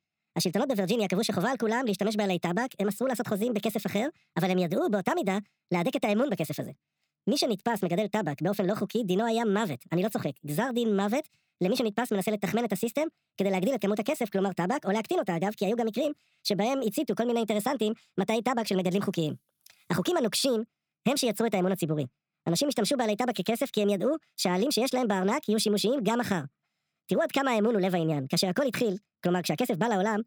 השלטונות בוורג'יניה קבעו שחובה על כולם להשתמש בעלי טבק, הם אסרו לעשות חוזים בכסף אחר, אבל הם ידעו באותה מידה להדק את האמון בכסף הזה. מי שנתפס מגדל טבק באופן לא חוקי, דינו היה מוות, אני לא צוחק, גזר דין מוות, למי שנתפס מנסה לתחמן את הסיסטם כדי להגדיל את כמות הכסף, כלומר טבק, או להקטין אותה אגב, כי היו גם מקרים, שבהם הציתו כל מיני אינטרסנטים מטעי טבק של מגדלים חוקיים. החוקים הנוקשים הם שיצרו את האמון הציבורי. אנשים השתמשו בעלי טבק ככסף כי הם ידעו שהעלים שיש להם בארנק יהיו שימושיים גם מחר. תראו עד כמה האמון הוא לב העניין. כאשר הכל התחיל, כלומר כשהכסף בא לעולם,